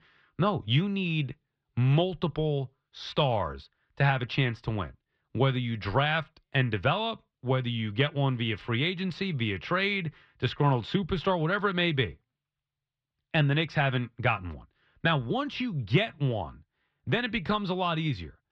No, you need multiple stars to have a chance to win, whether you draft and develop, whether you get one via free agency, via trade, disgruntled superstar, whatever it may be. And the Knicks haven't gotten one. Now, once you get one, then it becomes a lot easier.